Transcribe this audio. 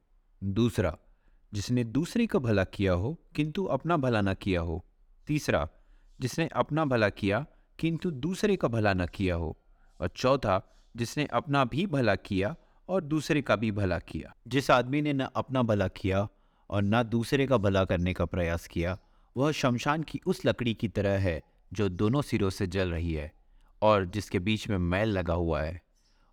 दूसरा जिसने दूसरे का भला किया हो किंतु अपना भला ना किया हो तीसरा जिसने अपना भला किया किंतु दूसरे का भला ना किया हो और चौथा जिसने अपना भी भला किया और दूसरे का भी भला किया जिस आदमी ने न अपना भला किया और न दूसरे का भला करने का प्रयास किया वह शमशान की उस लकड़ी की तरह है जो दोनों सिरों से जल रही है और जिसके बीच में मैल लगा हुआ है